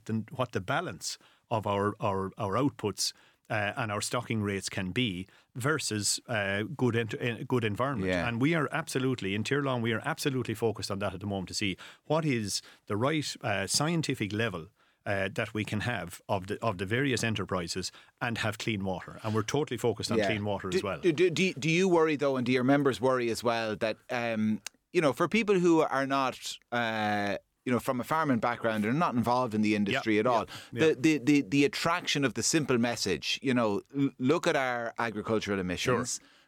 the, what the balance of our, our, our outputs uh, and our stocking rates can be versus a uh, good, ent- good environment. Yeah. And we are absolutely, in tier we are absolutely focused on that at the moment to see what is the right uh, scientific level. Uh, that we can have of the, of the various enterprises and have clean water. And we're totally focused on yeah. clean water do, as well. Do, do, do you worry, though, and do your members worry as well that, um, you know, for people who are not, uh, you know, from a farming background and not involved in the industry yep. at yep. all, yep. The, the, the, the attraction of the simple message, you know, look at our agricultural emissions,